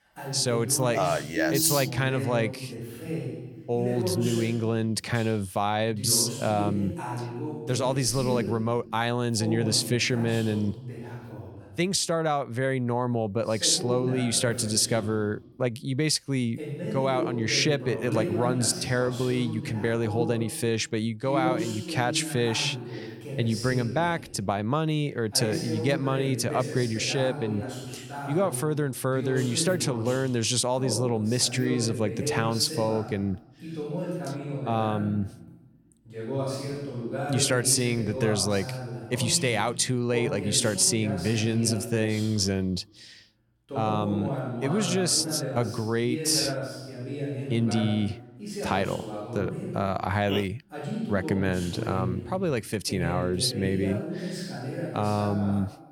so it's like uh, yes. it's like kind of like old new england kind of vibes um, there's all these little like remote islands and you're this fisherman and things start out very normal but like slowly you start to discover like you basically go out on your ship it, it like runs terribly you can barely hold any fish but you go out and you catch fish and you bring them back to buy money or to you get money to upgrade your ship and you go out further and further and you start to learn there's just all these little mysteries of like the townsfolk and um you start seeing that there's like if you stay out too late, like you start seeing visions of things, and um, it was just a great indie title that uh, I highly yeah. recommend. Um, probably like fifteen hours, maybe. Um,